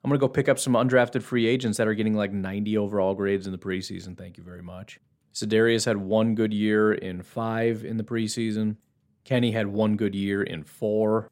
I'm going to go pick up some undrafted free agents that are getting like 90 overall grades in the preseason. Thank you very much. Sidarius so had one good year in five in the preseason, Kenny had one good year in four.